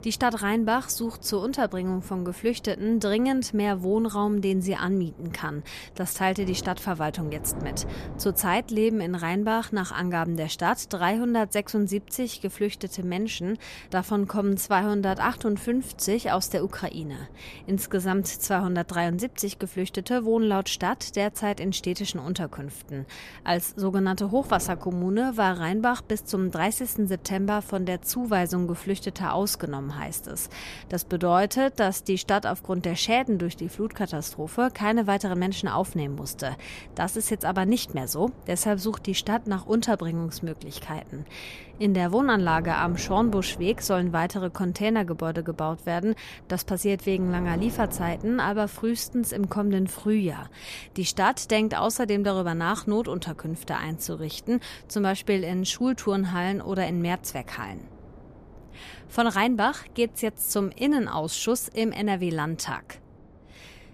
Die Stadt Rheinbach sucht zur Unterbringung von Geflüchteten dringend mehr Wohnraum, den sie anmieten kann. Das teilte die Stadtverwaltung jetzt mit. Zurzeit leben in Rheinbach nach Angaben der Stadt 376 Geflüchtete Menschen, davon kommen 258 aus der Ukraine. Insgesamt 273 Geflüchtete wohnen laut Stadt derzeit in städtischen Unterkünften. Als sogenannte Hochwasserkommune war Rheinbach bis zum 30. September von der Zuweisung Geflüchteter ausgenommen. Heißt es. Das bedeutet, dass die Stadt aufgrund der Schäden durch die Flutkatastrophe keine weiteren Menschen aufnehmen musste. Das ist jetzt aber nicht mehr so. Deshalb sucht die Stadt nach Unterbringungsmöglichkeiten. In der Wohnanlage am Schornbuschweg sollen weitere Containergebäude gebaut werden. Das passiert wegen langer Lieferzeiten aber frühestens im kommenden Frühjahr. Die Stadt denkt außerdem darüber nach, Notunterkünfte einzurichten, zum Beispiel in Schulturnhallen oder in Mehrzweckhallen. Von Rheinbach geht's jetzt zum Innenausschuss im NRW Landtag.